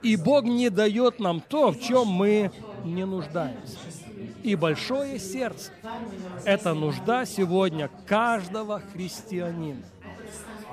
И Бог не дает нам то, в чем мы не нуждаемся. И большое сердце ⁇ это нужда сегодня каждого христианина.